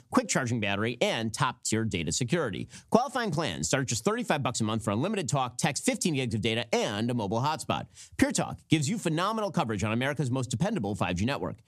quick charging battery, and top tier data security. Qualifying plans start at just thirty five bucks a month for unlimited talk, text, fifteen gigs of data, and a mobile hotspot. Pure Talk gives you phenomenal coverage on America's most dependable 5G network.